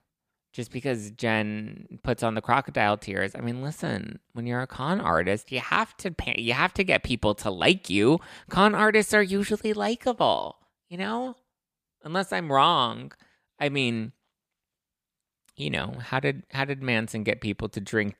just because Jen puts on the crocodile tears. I mean, listen, when you're a con artist, you have to pay, you have to get people to like you. Con artists are usually likable, you know, unless I'm wrong. I mean, you know, how did how did Manson get people to drink